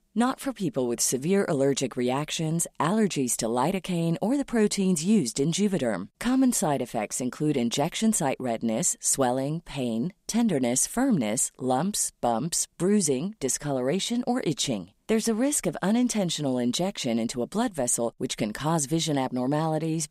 not for people with severe allergic reactions allergies to lidocaine or the proteins used in juvederm common side effects include injection site redness swelling pain tenderness firmness lumps bumps bruising discoloration or itching there's a risk of unintentional injection into a blood vessel which can cause vision abnormalities